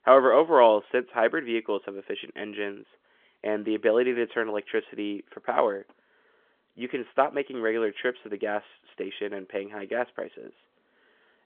However, overall, since hybrid vehicles have efficient engines and the ability to turn electricity for power, you can stop making regular trips to the gas station and paying high gas prices.